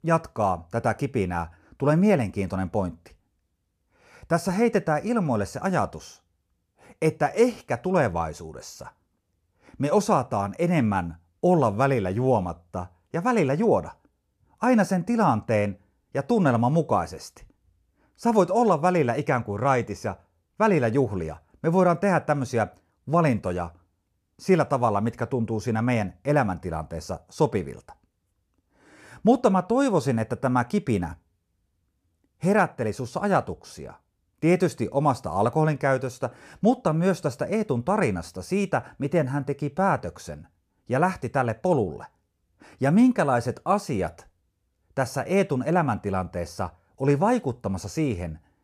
jatkaa tätä kipinää. Tulee mielenkiintoinen pointti. Tässä heitetään ilmoille se ajatus, että ehkä tulevaisuudessa me osataan enemmän olla välillä juomatta ja välillä juoda. Aina sen tilanteen ja tunnelman mukaisesti. Sä voit olla välillä ikään kuin raitis ja välillä juhlia. Me voidaan tehdä tämmöisiä valintoja sillä tavalla mitkä tuntuu siinä meidän elämäntilanteessa sopivilta. Mutta mä toivoisin, että tämä kipinä herätteli sussa ajatuksia, tietysti omasta alkoholin käytöstä, mutta myös tästä Etun tarinasta, siitä miten hän teki päätöksen ja lähti tälle polulle ja minkälaiset asiat tässä Etun elämäntilanteessa oli vaikuttamassa siihen,